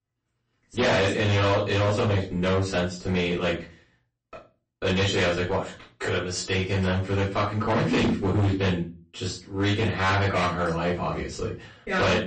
yeah, and it all it also makes no sense to me. Like initially, I was like, "Well, she could have mistaken them for the fucking corn thief who's been just wreaking havoc on her life, obviously." Yeah. But